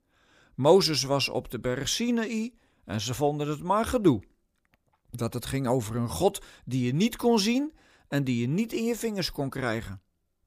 Mozes was op de berg Sinai en ze vonden het maar gedoe. Dat het ging over een God die je niet kon zien en die je niet in je vingers kon krijgen.